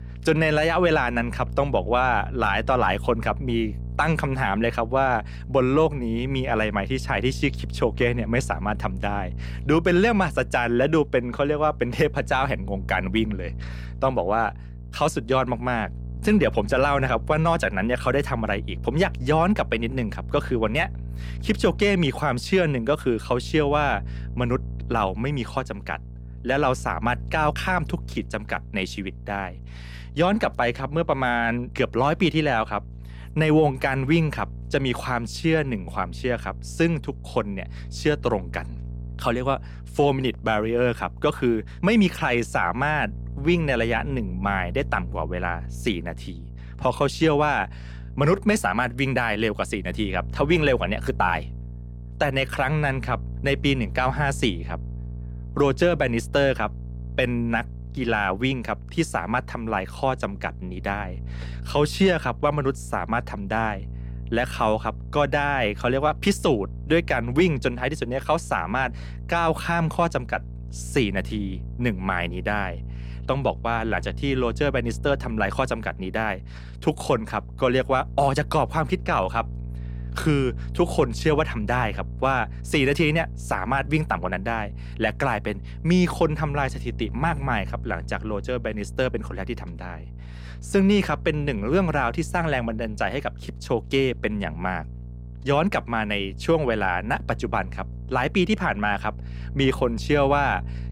นในระยะเวลานั้นครับต้องบอกว่าหลายต่อหลายคนครับมีตั the science, ้งคำถามเลยครับว่าบนโลกนี้มีอะไรไหมที่ชายที่ชื่อคลิปโชเก้เนี่ยไม่สามารถทําได้ดูเป็นเรื่องมหัศจรรย์และดูเป็นเขาเรียกว่าเป็นเทพเจ้าแห่งวงการวิ่งเลยต้องบอกว่าเขาสุดยอดมากๆซึ่งเดี๋ยวผมจะเล่านะครับว่านอกจากนั้นี่ยเขาได้ทําอะไรอีกผมอยากย้อนกลับไปนิดนึงครับก็คือวันเนี้ยคลิปโชเก้มีความเชื่อหนึ่งก็คือเขาเชื่อว่ามนุษย์เราไม่มีข้อจํากัดและเราสามารถก้าวข้ามทุกขีดจํากัดในชีวิตได้ย้อนกลับไปครับเมื่อประมาณเกือบร้อยปีที่แล้วครับในวงการวิ่งครับจะมีความเชื่อหนึ่งความเชื่อครับซึ่งทุกคนเนี่ยเชื่อตรงกันเขาเรียกว่า4 minute barrier ครับก็คือไม่มีใครสามารถวิ่งในระยะ1ไมล์ได้ต่ำกว่าเวลา4นาทีเพราะเขาเชื่อว่ามนุษย์ไม่สามารถวิ่งได้เร็วกว่า4นาทีครับถ้าวิ่งเร็วกว่านี้คือตายแต่ในครั้งนั้นครับในปี1954ครับโรเจอร์แบนนิสเตอร์ครับเป็นนักกีฬาวิ่งครับที่สามารถทำลายข้อจำกัดนี้ได้เขาเชื่อครับว่ามนุษย์สามารถทำได้และเขาครับก็ได้เขาเรียกว่าพิสูจน์ด้วยการวิ่งจนท้ายที่สุดนี้เขาสามารถก้าวข้ามข้อจำกัด4นาทีหไม์นี้ได้ต้องบอกว่าหลังจากที่โรเจอร์แบนิสเตอร์ทำลายข้อจำกัดนี้ได้ทุกคนครับก็เรียกว่าออกจะกอบความคิดเก่าครับคือทุกคนเชื่อว่าทําได้ครับว่า4นาทีเนียสามารถวิ่งต่ำกว่านั้นได้และกลายเป็นมีคนทําลายสถิติมากมายครับหลังจากโรเจอร์เบนิสเตอร์เป็นคนแรกที่ทําได้ซึ่งนี่ครับเป็นหนึ่งเรื่องราวที่สร้างแรงบันดาลใจให้กับคลิปโชเก้เป็นอย่างมากย้อนกลับมาในช่วงเวลาณปัจจุบันครับหลายปีที่ผ่านมาครับมีคนเชื่อว่า